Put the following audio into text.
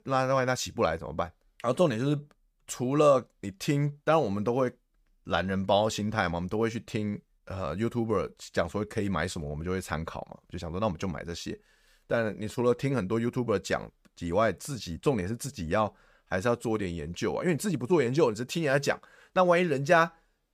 那万一他起不来怎么办？然后重点就是，除了你听，当然我们都会懒人包心态嘛，我们都会去听呃 YouTuber 讲说可以买什么，我们就会参考嘛，就想说那我们就买这些。但你除了听很多 YouTuber 讲以外，自己重点是自己要还是要做一点研究啊？因为你自己不做研究，你是听人家讲，那万一人家